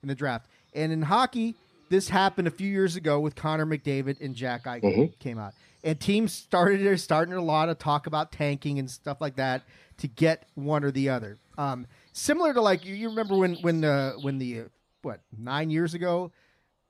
in the draft, and in hockey. This happened a few years ago with Connor McDavid and Jack. I mm-hmm. came out, and teams started starting a lot of talk about tanking and stuff like that to get one or the other. Um, similar to like you, you remember when the when, uh, when the uh, what nine years ago